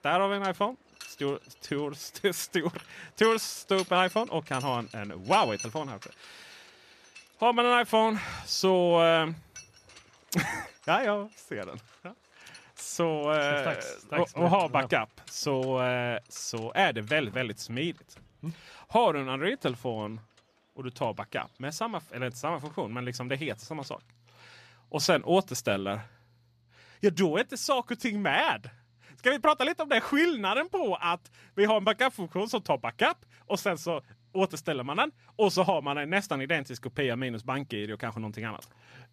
Där har vi en iPhone. Stor, stor, stor. Stor, stor, stor iPhone. Och kan ha en en Huawei-telefon här telefon Har man en iPhone så eh, ja, jag ser den. Ja. Så, eh, stags, stags och och ha backup så, eh, så är det väldigt, väldigt smidigt. Mm. Har du en Android-telefon och du tar backup med samma, eller, inte samma funktion. Men liksom det heter samma sak. Och sen återställer. Ja, då är inte saker och ting med. Ska vi prata lite om den skillnaden på att vi har en backup-funktion som tar backup och sen så återställer man den och så har man en nästan identisk kopia minus bank-ID och kanske någonting annat.